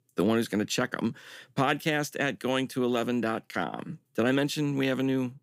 the one who's going to check them podcast at goingto11.com did i mention we have a new